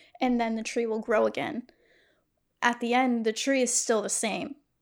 and then the tree will grow again. At the end, the tree is still the same.